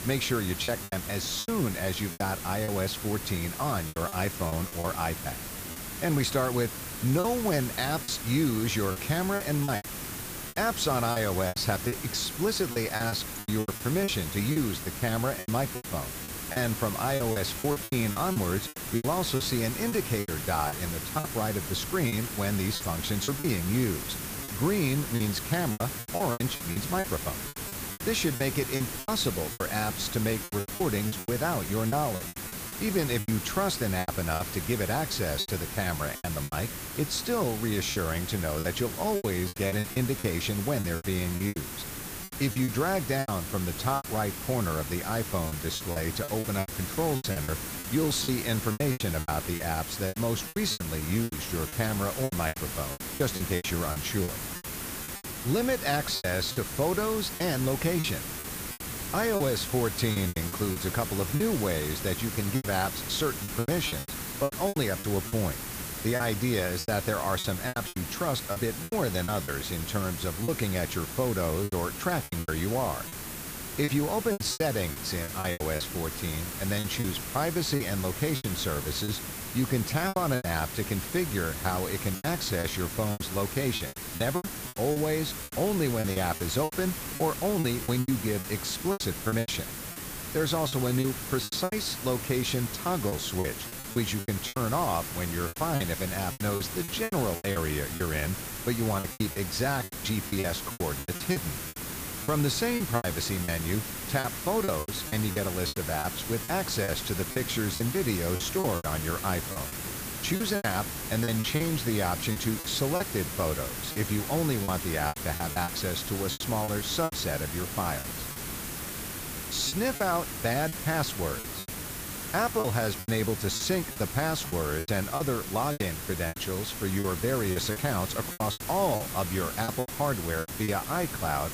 Make sure you check them as soon as you've got iOS 14 on your iPhone or iPad. And we start with Know when apps use your camera and mic. Apps on iOS have to explicitly ask for your permission to use the camera and microphone. And from iOS 14 onwards, you'll also see an indicator dot in the top right of the screen when these functions are being used. Green means camera, orange means microphone. This should make it impossible for apps to make recordings without your knowledge. Even if you trust an app enough to give it access to the camera and the mic, it's still reassuring to know that you'll always get an indication when they're being used. If you drag down from the top right corner of the iPhone display to open up Control Center, you'll see information about the apps that most recently used your camera or microphone, just in case you're unsure. Limit access to photos and location. iOS 14 includes a couple of new ways that you can give apps certain permissions, but only up to a point. The idea is that there are some apps you trust a bit more than others in terms of looking at your photos or tracking where you are. If you open Settings in iOS 14 and then choose Privacy and Location Services, you can tap on an app to configure how it can access your phone's location. Never, always, only when the app is open, or only when you give explicit permission. There's also a new Precise Location Toggle switch, which you can turn off when you're fine if an app knows the general area you're in, but you want to keep exact GPS coordinates hidden. From the same privacy menu, tap Photos and you get a list of apps with access to the pictures and videos stored on your iPhone. Choose an app and then change the option to Selected Photos if you only want the app to have access to a smaller subset of your files. Sniff out bad passwords. Apple has been able to sync the passwords and other login credentials for your various accounts across all of your Apple hardware via iCloud